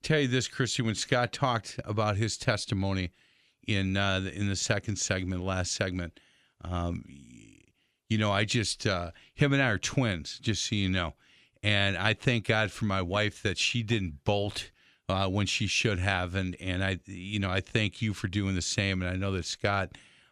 tell you this, Christy, when Scott talked about his testimony in, uh, in the second segment, last segment, um, you know I just uh, him and I are twins just so you know and I thank God for my wife that she didn't bolt uh, when she should have and and I you know I thank you for doing the same and I know that Scott